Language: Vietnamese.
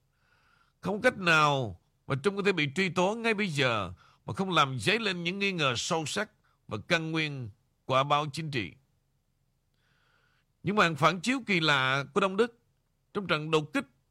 không có cách nào mà Trung có thể bị truy tố ngay bây giờ mà không làm dấy lên những nghi ngờ sâu sắc và căn nguyên quả báo chính trị. Những màn phản chiếu kỳ lạ của Đông Đức trong trận đột kích